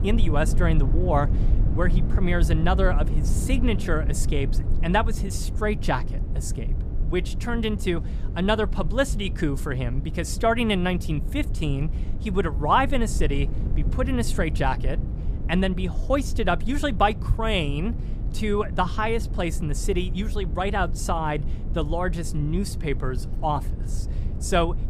in the US during the war where he premieres another of his signature escapes and that was his straitjacket escape, which turned into another publicity coup for him because starting in 1915, he would arrive in a city, be put in a straitjacket, and then be hoisted up usually by crane to the highest place in the city usually right outside the largest newspaper's office. So,